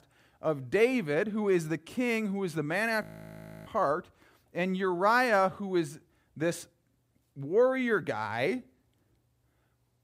Of David, who is the king, who is the man after heart, and Uriah, who is this warrior guy,